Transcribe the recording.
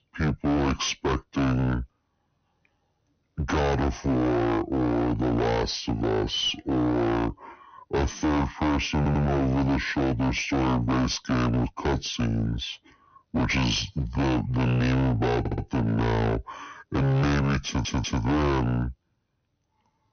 people expecting God of War or The Last of Us or a third person over the shoulder story based game with cutscenes, which is the the meme about them now. And maybe to them,